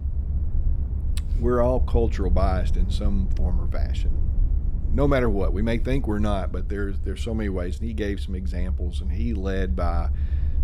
we're all cultural biased in some form or fashion no matter what we may think we're not but there's there's so many ways and he gave some examples and he led by